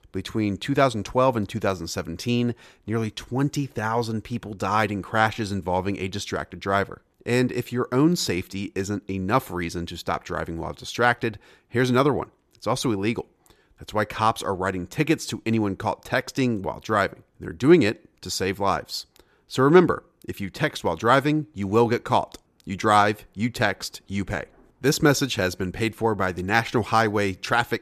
Between 2012 and 2017, nearly 20,000 people died in crashes involving a distracted driver. And if your own safety isn't enough reason to stop driving while distracted, here's another one. It's also illegal. That's why cops are writing tickets to anyone caught texting while driving. They're doing it to save lives. So remember if you text while driving, you will get caught. You drive, you text, you pay. This message has been paid for by the National Highway